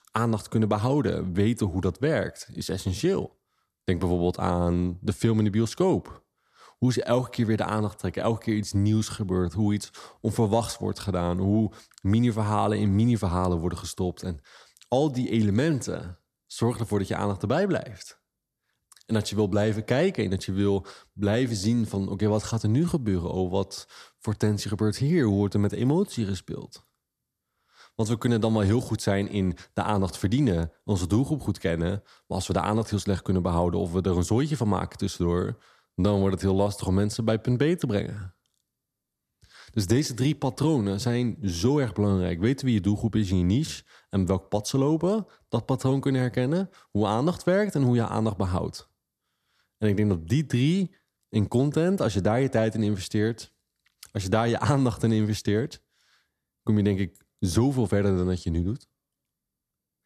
aandacht kunnen behouden, weten hoe dat werkt, is essentieel. Denk bijvoorbeeld aan de film in de bioscoop. Hoe ze elke keer weer de aandacht trekken. Elke keer iets nieuws gebeurt. Hoe iets onverwachts wordt gedaan. Hoe mini-verhalen in mini-verhalen worden gestopt. En al die elementen zorgen ervoor dat je aandacht erbij blijft. En dat je wil blijven kijken. En dat je wil blijven zien van: oké, okay, wat gaat er nu gebeuren? Oh, wat voor tensie gebeurt hier? Hoe wordt er met emotie gespeeld? Want we kunnen dan wel heel goed zijn in de aandacht verdienen. Onze doelgroep goed kennen. Maar als we de aandacht heel slecht kunnen behouden. Of we er een zooitje van maken tussendoor. Dan wordt het heel lastig om mensen bij punt B te brengen. Dus deze drie patronen zijn zo erg belangrijk. Weten wie je doelgroep is in je niche en welk pad ze lopen. Dat patroon kunnen herkennen. Hoe je aandacht werkt en hoe je aandacht behoudt. En ik denk dat die drie in content, als je daar je tijd in investeert. als je daar je aandacht in investeert. kom je denk ik zoveel verder dan dat je nu doet.